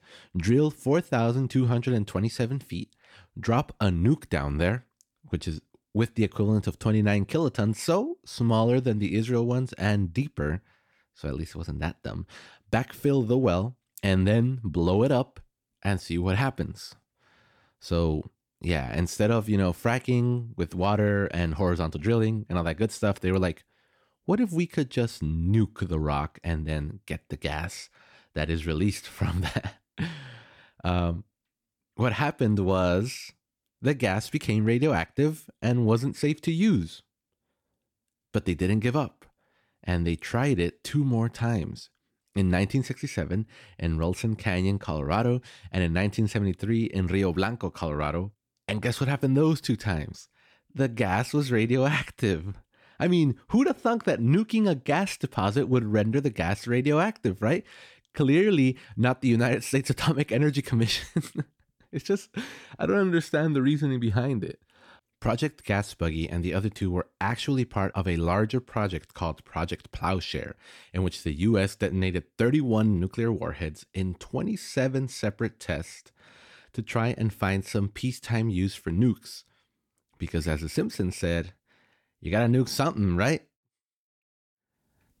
drill 4,227 feet, drop a nuke down there which is with the equivalent of 29 kilotons so smaller than the israel ones and deeper so at least it wasn't that dumb backfill the well and then blow it up and see what happens so yeah instead of you know fracking with water and horizontal drilling and all that good stuff they were like what if we could just nuke the rock and then get the gas that is released from that um, what happened was the gas became radioactive and wasn't safe to use but they didn't give up and they tried it two more times in 1967 in Rolson Canyon, Colorado and in 1973 in Rio Blanco, Colorado and guess what happened those two times the gas was radioactive i mean who'd have thunk that nuking a gas deposit would render the gas radioactive right clearly not the United States Atomic Energy Commission It's just, I don't understand the reasoning behind it. Project Gas Buggy and the other two were actually part of a larger project called Project Plowshare, in which the US detonated 31 nuclear warheads in 27 separate tests to try and find some peacetime use for nukes. Because, as The Simpsons said, you gotta nuke something, right?